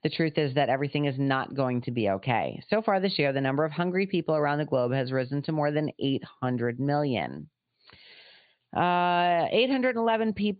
truth is that everything is not going to be okay. So far this year, the number of hungry people around the globe has risen to more than 800 million. Uh, 811 people, uh,